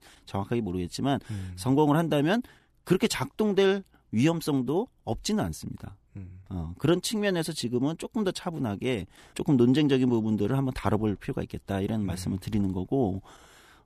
정확하게 모르겠지만 음. 성공을 한다면 그렇게 작동될 위험성도 없지는 않습니다. 음. 어, 그런 측면에서 지금은 조금 더 차분하게 조금 논쟁적인 부분들을 한번 다뤄볼 필요가 있겠다 이런 음. 말씀을 드리는 거고.